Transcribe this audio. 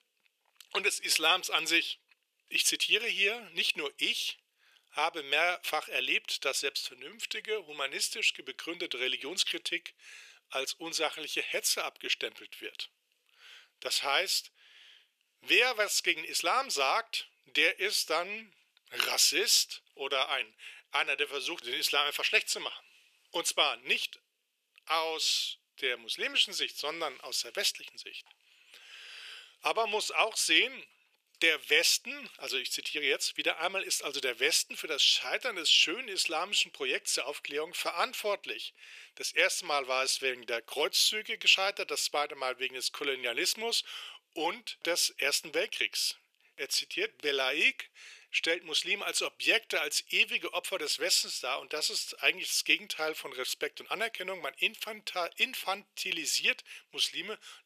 und des Islams an sich. Ich zitiere hier, nicht nur ich habe mehrfach erlebt, dass selbst vernünftige, humanistisch begründete Religionskritik als unsachliche Hetze abgestempelt wird. Das heißt, wer was gegen Islam sagt, der ist dann Rassist oder ein, einer, der versucht, den Islam einfach schlecht zu machen. Und zwar nicht aus der muslimischen Sicht, sondern aus der westlichen Sicht. Aber muss auch sehen, der Westen, also ich zitiere jetzt, wieder einmal ist also der Westen für das Scheitern des schönen islamischen Projekts der Aufklärung verantwortlich. Das erste Mal war es wegen der Kreuzzüge gescheitert, das zweite Mal wegen des Kolonialismus und des Ersten Weltkriegs. Er zitiert Belaik stellt Muslime als Objekte, als ewige Opfer des Westens dar. Und das ist eigentlich das Gegenteil von Respekt und Anerkennung. Man infantilisiert Muslime,